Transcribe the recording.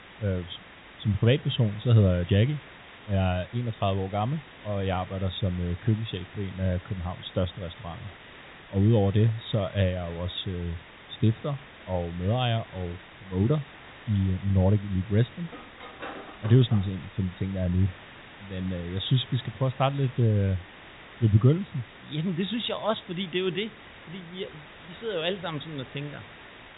som privatperson, så hedder jeg Jacky, og jeg er 31 år gammel, og jeg arbejder som uh, køkkenchef på en af Københavns største restauranter. Og udover det, så er jeg jo også øh, stifter og medejer og promoter i øh, Nordic Elite Wrestling. Og det er jo sådan en ting, der er nu. Men øh, jeg synes, vi skal prøve at starte lidt øh, ved begyndelsen. Jamen det synes jeg også, fordi det er jo det. Fordi vi, vi sidder jo alle sammen sådan og tænker,